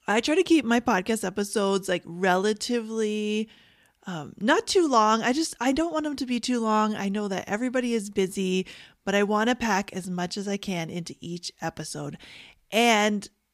I try to keep my podcast episodes like relatively um, not too long. I just I don't want them to be too long. I know that everybody is busy, but I want to pack as much as I can into each episode, and.